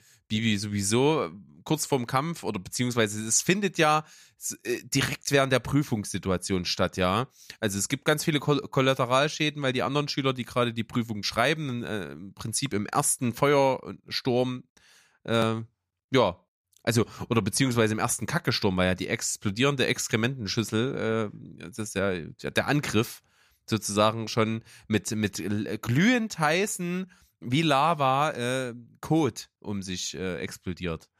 Bibi sowieso kurz vorm Kampf oder beziehungsweise es findet ja direkt während der Prüfungssituation statt, ja. Also es gibt ganz viele Kollateralschäden, weil die anderen Schüler, die gerade die Prüfung schreiben, äh, im Prinzip im ersten Feuersturm, äh, ja. Also, oder beziehungsweise im ersten Kackesturm war ja die explodierende Exkrementenschüssel, äh, das ist ja, ja der Angriff, sozusagen schon mit, mit glühend heißen, wie Lava, äh, Kot um sich äh, explodiert.